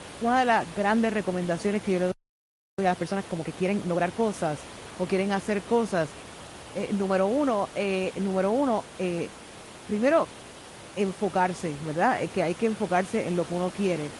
Una de las grandes recomendaciones que yo le doy a las personas como que quieren lograr cosas o quieren hacer cosas, eh, número uno, eh, número uno eh, primero, enfocarse, ¿verdad? Es que hay que enfocarse en lo que uno quiere.